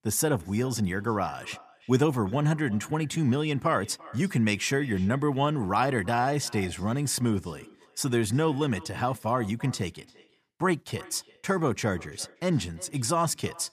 the set of wheels in your garage. With over 122 million parts, you can make sure your number one ride or die stays running smoothly, so there's no limit to how far you can take it. Brake kits, turbochargers, engines, exhaust kits,